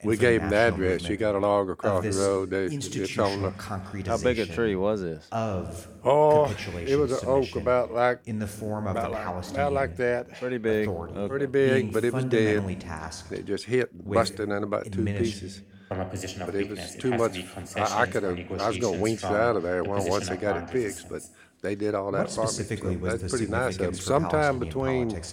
We gave them the address. You got a log across the road. It's on the. How big a tree was this? Oh, it was an oak about like about like about like that. Pretty big. Okay. Pretty big, but it was dead and it just hit busting in about two pieces but it was too much i, I could have i was going to wince it out of there once they got it fixed but they did all that for me so that's pretty nice of them sometime between